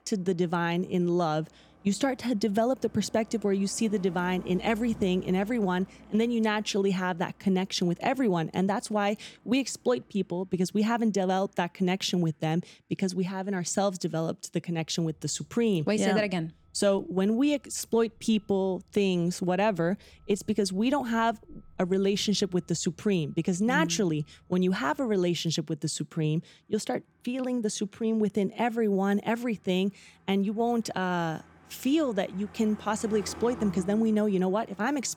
to the divine in love you start to develop the perspective where you see the divine in everything in everyone and then you naturally have that connection with everyone and that's why we exploit people because we haven't developed that connection with them because we haven't ourselves developed the connection with the supreme. why yeah. say that again. So, when we exploit people, things, whatever, it's because we don't have a relationship with the supreme. Because naturally, mm-hmm. when you have a relationship with the supreme, you'll start feeling the supreme within everyone, everything, and you won't uh, feel that you can possibly exploit them. Because then we know, you know what? If I'm